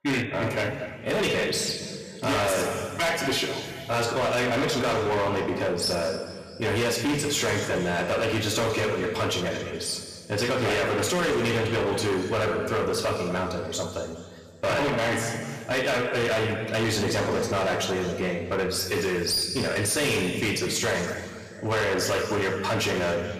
mm, okay. Uh, in any case, yes, uh, back to the show. I was, well, I, I mentioned God of War only because, uh, you know he has feats of strength in that that like you just don't get when you're punching enemies. And it's like okay right. yeah for the story we need him to be able to whatever throw this fucking mountain or something. But Oh nice. I, I I I use an example that's not actually in the game, but it's it is you know insane feats of strength. Whereas like when you're punching a